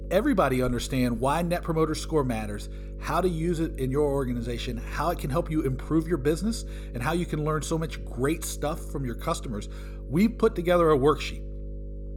everybody understand why net promoter score matters how to use it in your organization how it can help you improve your business and how you can learn so much great stuff from your customers we put together a worksheet